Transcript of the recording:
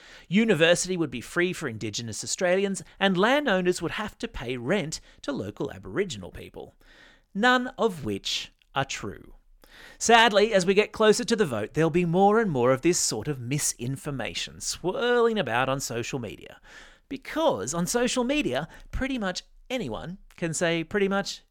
university would be free for Indigenous Australians, and landowners would have to pay rent to local Aboriginal people. None of which are true. Sadly, as we get closer to the vote, there'll be more and more of this sort of misinformation swirling about on social media. Because on social media, pretty much anyone can say pretty much